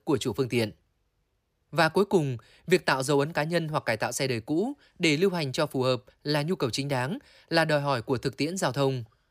của chủ phương tiện. Và cuối cùng, việc tạo dấu ấn cá nhân hoặc cải tạo xe đời cũ để lưu hành cho phù hợp là nhu cầu chính đáng, là đòi hỏi của thực tiễn giao thông.